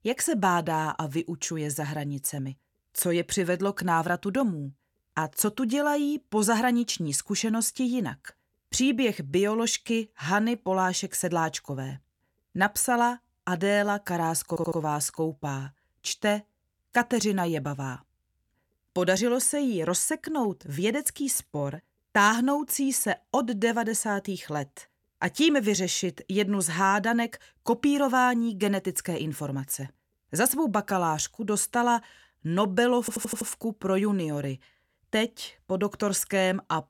Jak se bádá a vyučuje za hranicemi? Co je přivedlo k návratu domů? a co tu dělají po zahraniční zkušenosti jinak. Příběh bioložky Hany Polášek Sedláčkové. Napsala Adéla Karásková Skoupá. Čte Kateřina Jebavá. Podařilo se jí rozseknout vědecký spor táhnoucí se od 90. let a tím vyřešit jednu z hádanek kopírování genetické informace. Za svou bakalářku dostala Nobelovku pro juniory, Teď po doktorském a